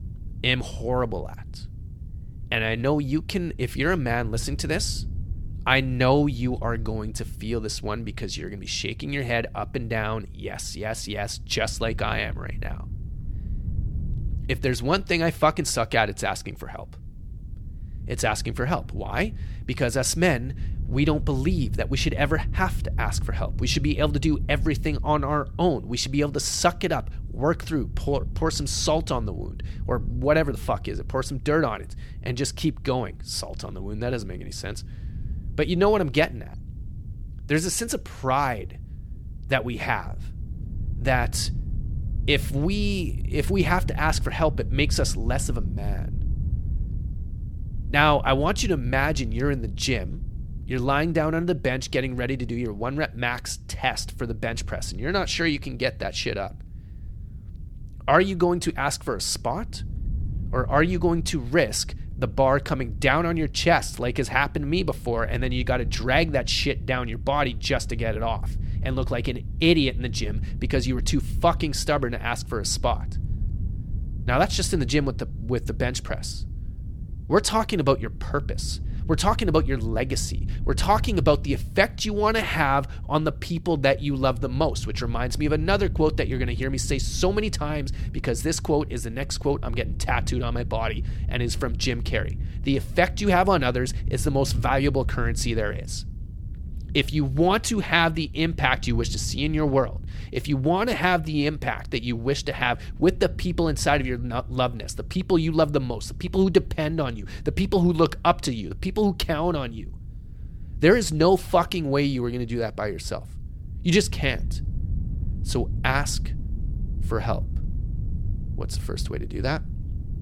am horrible at, and I know you can, if you're a man listening to this, I know you are going to feel this one because you're going to be shaking your head up and down, yes, yes, yes, just like I am right now. If there's one thing I fucking suck at, it's asking for help. It's asking for help. Why? Because us men we don't believe that we should ever have to ask for help. We should be able to do everything on our own. We should be able to suck it up, work through, pour, pour some salt on the wound or whatever the fuck is, it pour some dirt on it and just keep going. Salt on the wound, that doesn't make any sense. But you know what I'm getting at. There's a sense of pride that we have that if we if we have to ask for help it makes us less of a man. Now, I want you to imagine you're in the gym. You're lying down on the bench getting ready to do your one rep max test for the bench press and you're not sure you can get that shit up. Are you going to ask for a spot or are you going to risk the bar coming down on your chest like has happened to me before and then you got to drag that shit down your body just to get it off and look like an idiot in the gym because you were too fucking stubborn to ask for a spot. Now that's just in the gym with the with the bench press. We're talking about your purpose. We're talking about your legacy. We're talking about the effect you want to have on the people that you love the most, which reminds me of another quote that you're going to hear me say so many times because this quote is the next quote I'm getting tattooed on my body and is from Jim Carrey. The effect you have on others is the most valuable currency there is. If you want to have the impact you wish to see in your world, if you want to have the impact that you wish to have with the people inside of your loveness, the people you love the most, the people who depend on you, the people who look up to you, the people who count on you, there is no fucking way you are going to do that by yourself. You just can't. So ask for help. What's the first way to do that?